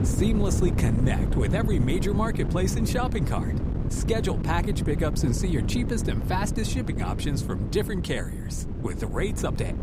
seamlessly connect with every major marketplace and shopping cart. Schedule package pickups and see your cheapest and fastest shipping options from different carriers. With rates up to